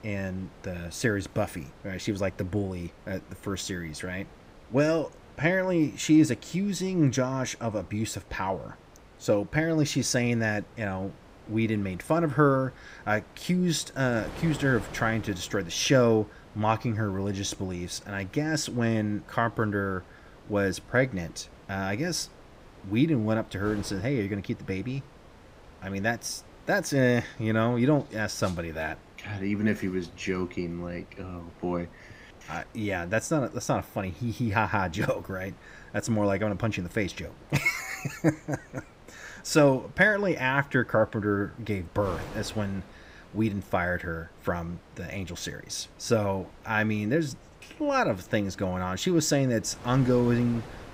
in the series Buffy. Right? She was like the bully at the first series, right? Well, apparently she is accusing Josh of abuse of power. So apparently she's saying that, you know. Whedon made fun of her, accused uh accused her of trying to destroy the show, mocking her religious beliefs. And I guess when Carpenter was pregnant, uh, I guess Whedon went up to her and said, "Hey, are you going to keep the baby?" I mean, that's that's uh, you know, you don't ask somebody that. God, even if he was joking, like, oh boy. Uh, yeah, that's not a, that's not a funny hee hee ha ha joke, right? That's more like I'm going to punch you in the face joke. So, apparently, after Carpenter gave birth, that's when Whedon fired her from the Angel series. So, I mean, there's a lot of things going on. She was saying that's ongoing,